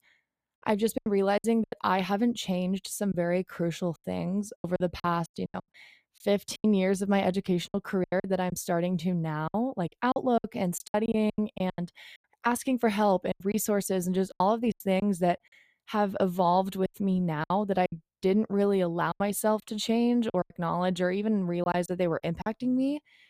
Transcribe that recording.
i've just been realizing that i haven't changed some very crucial things over the past you know 15 years of my educational career that i'm starting to now like outlook and studying and asking for help and resources and just all of these things that have evolved with me now that i didn't really allow myself to change or acknowledge or even realize that they were impacting me.